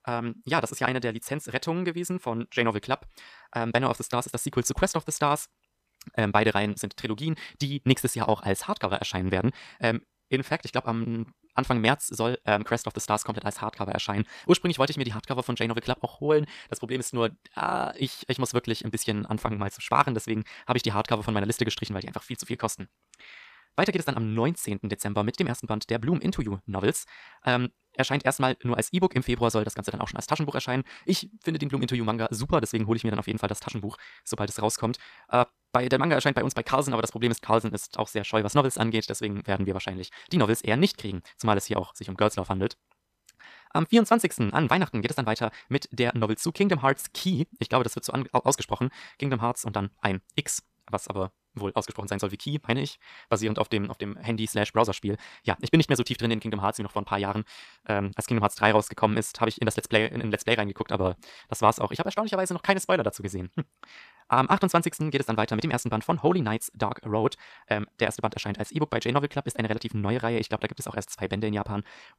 ja, das ist ja eine der Lizenzrettungen gewesen von J-Novel Club. Ähm, Banner of the Stars ist das Sequel zu Quest of the Stars. Ähm, beide Reihen sind Trilogien, die nächstes Jahr auch als Hardcover erscheinen werden. Ähm, in fact, ich glaube am... Anfang März soll ähm, Crest of the Stars komplett als Hardcover erscheinen. Ursprünglich wollte ich mir die Hardcover von J-Novel Club auch holen. Das Problem ist nur, äh, ich, ich muss wirklich ein bisschen anfangen, mal zu sparen. Deswegen habe ich die Hardcover von meiner Liste gestrichen, weil die einfach viel zu viel kosten. Weiter geht es dann am 19. Dezember mit dem ersten Band der Bloom Into You Novels. Ähm, Erscheint erstmal nur als E-Book, im Februar soll das Ganze dann auch schon als Taschenbuch erscheinen. Ich finde den Blum Interview Manga super, deswegen hole ich mir dann auf jeden Fall das Taschenbuch, sobald es rauskommt. Äh, bei, der Manga erscheint bei uns bei Carlsen, aber das Problem ist, Carlsen ist auch sehr scheu, was Novels angeht, deswegen werden wir wahrscheinlich die Novels eher nicht kriegen, zumal es hier auch sich um Girls Love handelt. Am 24. an Weihnachten geht es dann weiter mit der Novel zu Kingdom Hearts Key. Ich glaube, das wird so an- ausgesprochen. Kingdom Hearts und dann ein X, was aber wohl ausgesprochen sein soll wie Key, meine ich, basierend auf dem, auf dem Handy-Slash-Browser-Spiel. Ja, ich bin nicht mehr so tief drin in Kingdom Hearts wie noch vor ein paar Jahren. Ähm, als Kingdom Hearts 3 rausgekommen ist, habe ich in das Let's Play in, in Let's Play reingeguckt, aber das war's auch. Ich habe erstaunlicherweise noch keine Spoiler dazu gesehen. Hm. Am 28. geht es dann weiter mit dem ersten Band von Holy Knights Dark Road. Ähm, der erste Band erscheint als E-Book bei J Novel Club, ist eine relativ neue Reihe. Ich glaube, da gibt es auch erst zwei Bände in Japan.